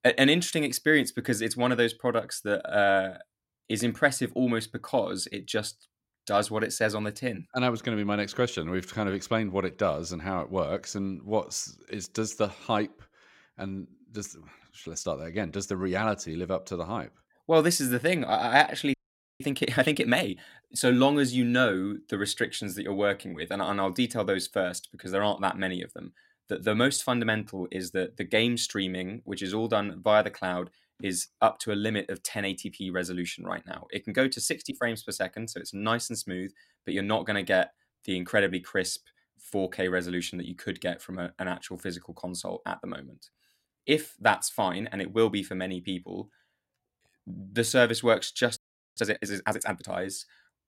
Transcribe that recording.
a, an interesting experience because it's one of those products that uh, is impressive almost because it just does what it says on the tin. And that was going to be my next question. We've kind of explained what it does and how it works, and what's is does the hype, and does let's start there again. Does the reality live up to the hype? Well, this is the thing. I, I actually think it. I think it may. So long as you know the restrictions that you're working with, and, and I'll detail those first because there aren't that many of them. That the most fundamental is that the game streaming, which is all done via the cloud, is up to a limit of 1080p resolution right now. It can go to 60 frames per second, so it's nice and smooth. But you're not going to get the incredibly crisp 4K resolution that you could get from a, an actual physical console at the moment. If that's fine, and it will be for many people, the service works just as it is as, as it's advertised